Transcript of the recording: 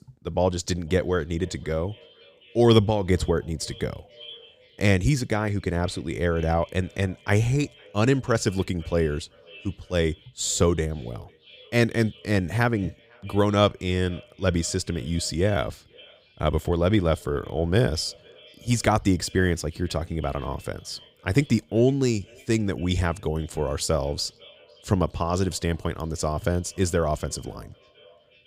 the ball just didn't get where it needed to go. Or the ball gets where it needs to go, and he's a guy who can absolutely air it out. and And I hate unimpressive looking players who play so damn well. And and and having grown up in Levy's system at UCF uh, before Levy left for Ole Miss, he's got the experience like you're talking about on offense. I think the only thing that we have going for ourselves from a positive standpoint on this offense is their offensive line.